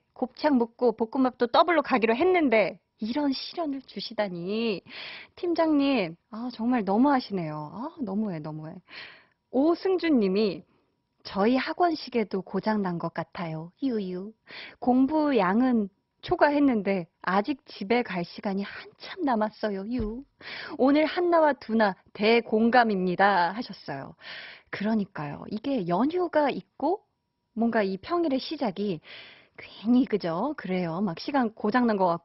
곱창 먹고 볶음밥도 더블로 가기로 했는데 이런 시련을 주시다니 팀장님, 아 정말 너무 하시네요. 아, 너무해, 너무해. 오승준 님이 저희 학원 시계도 고장난 것 같아요. 유유. 공부 양은 초과했는데 아직 집에 갈 시간이 한참 남았어요. 유. 오늘 한나와 두나 대공감입니다. 하셨어요. 그러니까요. 이게 연휴가 있고 뭔가 이 평일의 시작이 괜히 그죠. 그래요. 막 시간 고장난 것